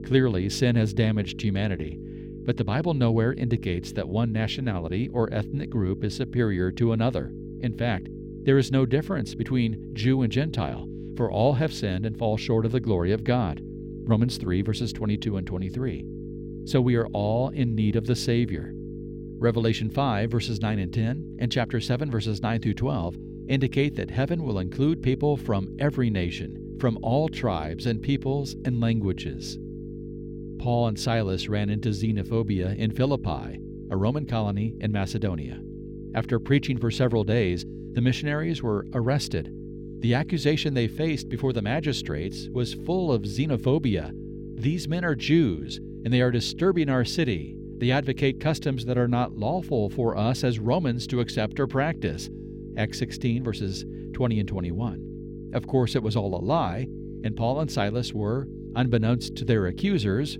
clearly sin has damaged humanity but the bible nowhere indicates that one nationality or ethnic group is superior to another in fact there is no difference between jew and gentile for all have sinned and fall short of the glory of god romans 3 verses 22 and 23 so, we are all in need of the Savior. Revelation 5, verses 9 and 10, and chapter 7, verses 9 through 12, indicate that heaven will include people from every nation, from all tribes and peoples and languages. Paul and Silas ran into xenophobia in Philippi, a Roman colony in Macedonia. After preaching for several days, the missionaries were arrested. The accusation they faced before the magistrates was full of xenophobia. These men are Jews. And they are disturbing our city. They advocate customs that are not lawful for us as Romans to accept or practice. Acts 16, verses 20 and 21. Of course, it was all a lie, and Paul and Silas were, unbeknownst to their accusers,